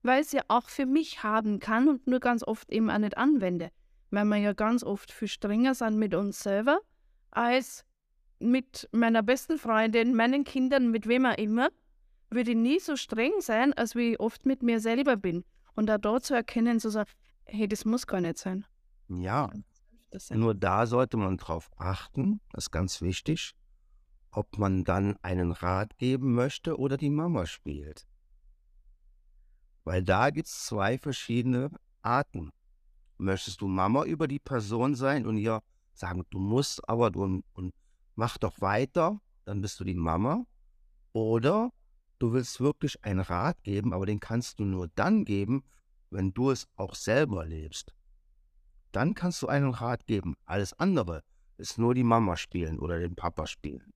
weil ich es ja auch für mich haben kann und nur ganz oft eben auch nicht anwende weil wir ja ganz oft viel strenger sind mit uns selber, als mit meiner besten Freundin, meinen Kindern, mit wem auch immer, würde ich nie so streng sein, als wie ich oft mit mir selber bin. Und auch da dort zu erkennen, so zu sagen, hey, das muss gar nicht sein. Ja, ja, nur da sollte man drauf achten, das ist ganz wichtig, ob man dann einen Rat geben möchte oder die Mama spielt. Weil da gibt es zwei verschiedene Arten. Möchtest du Mama über die Person sein und ihr sagen, du musst aber du, und mach doch weiter, dann bist du die Mama? Oder du willst wirklich einen Rat geben, aber den kannst du nur dann geben, wenn du es auch selber lebst. Dann kannst du einen Rat geben. Alles andere ist nur die Mama spielen oder den Papa spielen.